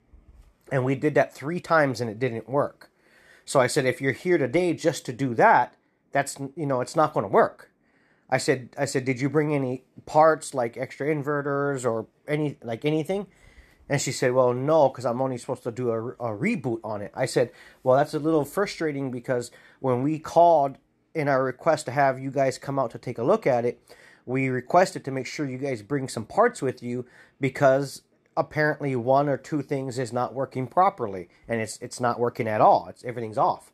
And we did that three times, and it didn't work. So I said, If you're here today just to do that, that's, you know, it's not going to work. I said, I said, did you bring any parts like extra inverters or any like anything? And she said, well, no, because I'm only supposed to do a, a reboot on it. I said, well, that's a little frustrating because when we called in our request to have you guys come out to take a look at it, we requested to make sure you guys bring some parts with you because apparently one or two things is not working properly and it's it's not working at all. It's everything's off.